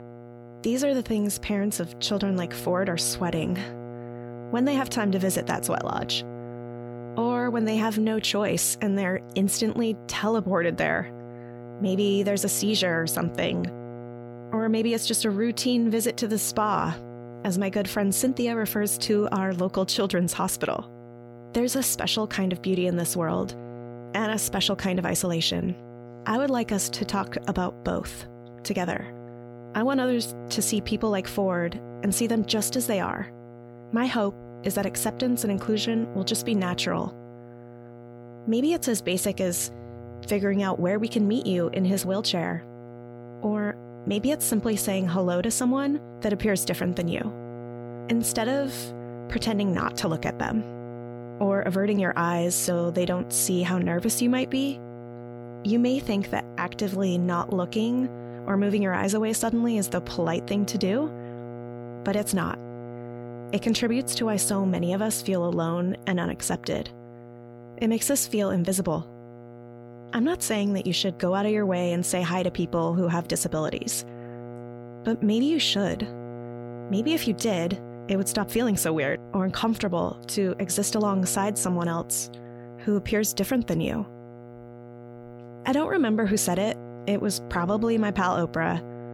These are the things parents of children like Ford are sweating when they have time to visit that sweat lodge. Or when they have no choice and they're instantly teleported there. Maybe there's a seizure or something. Or maybe it's just a routine visit to the spa, as my good friend Cynthia refers to our local children's hospital. There's a special kind of beauty in this world and a special kind of isolation. I would like us to talk about both together. I want others to see people like Ford and see them just as they are. My hope is that acceptance and inclusion will just be natural. Maybe it's as basic as figuring out where we can meet you in his wheelchair. Or maybe it's simply saying hello to someone that appears different than you. Instead of pretending not to look at them or averting your eyes so they don't see how nervous you might be, you may think that actively not looking. Or moving your eyes away suddenly is the polite thing to do, but it's not. It contributes to why so many of us feel alone and unaccepted. It makes us feel invisible. I'm not saying that you should go out of your way and say hi to people who have disabilities, but maybe you should. Maybe if you did, it would stop feeling so weird or uncomfortable to exist alongside someone else who appears different than you. I don't remember who said it. It was probably my pal Oprah,